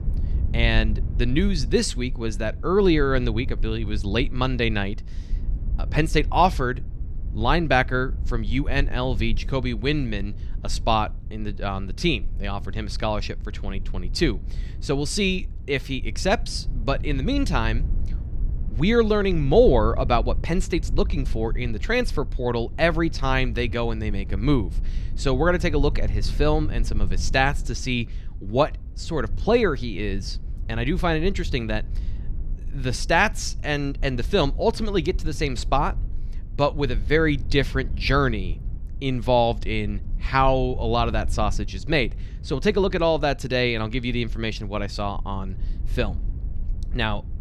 And the news this week was that earlier in the week, I believe it was late Monday night, uh, Penn State offered linebacker from UNLV Jacoby Windman a spot in the, on the team. They offered him a scholarship for 2022. So we'll see if he accepts. But in the meantime, we're learning more about what Penn State's looking for in the transfer portal every time they go and they make a move. So we're going to take a look at his film and some of his stats to see what sort of player he is. And I do find it interesting that. The stats and and the film ultimately get to the same spot, but with a very different journey involved in how a lot of that sausage is made. So we'll take a look at all of that today, and I'll give you the information of what I saw on film. Now,